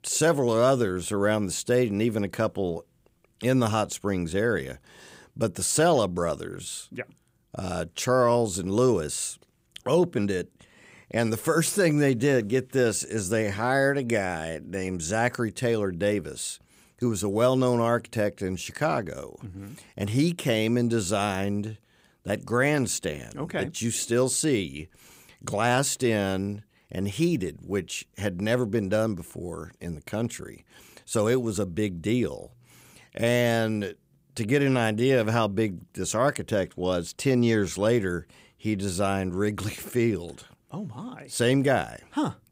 several others around the state and even a couple in the Hot Springs area. But the Sella brothers, yeah. uh, Charles and Lewis, opened it. And the first thing they did, get this, is they hired a guy named Zachary Taylor Davis. Who was a well known architect in Chicago? Mm-hmm. And he came and designed that grandstand okay. that you still see, glassed in and heated, which had never been done before in the country. So it was a big deal. And to get an idea of how big this architect was, 10 years later, he designed Wrigley Field. Oh, my. Same guy. Huh.